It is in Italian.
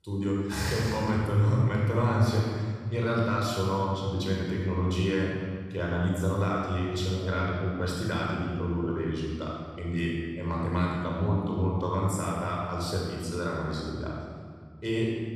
che un po' mettono, mettono ansia, in realtà sono semplicemente tecnologie che analizzano dati e che sono in grado con questi dati di produrre dei risultati, quindi è matematica molto molto avanzata al servizio dell'analisi dei dati. E